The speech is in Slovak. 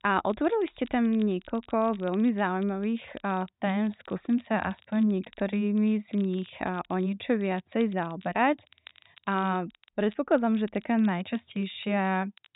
A otvorili ste tam niekoľko veľmi zaujímavých tém, skúsim sa aspoň niektorými z nich o niečo viacej zaoberať. A predpokladám, že taká najčastejšia